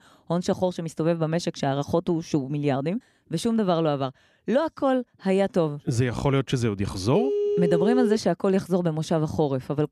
הון שחור שמסתובב במשק שההערכות הוא שוב מיליארדים, ושום דבר לא עבר. לא הכל היה טוב. זה יכול להיות שזה עוד יחזור? מדברים על זה שהכל יחזור במושב החורף, אבל